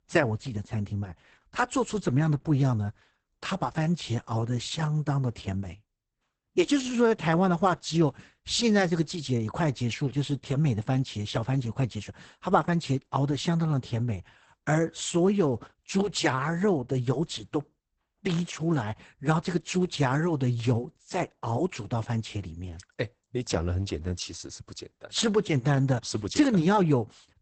在我自己的餐厅卖。它做出怎么样的不一样呢？他把番茄熬得相当的甜美，也就是说，在台湾的话，只有现在这个季节也快结束了，就是甜美的番茄，小番茄快结束。他把番茄熬得相当的甜美，而所有猪夹肉的油脂都逼出来，然后这个猪夹肉的油再熬煮到番茄里面。哎，你讲的很简单，其实是不简单，是不简单的，是不简单这个你要有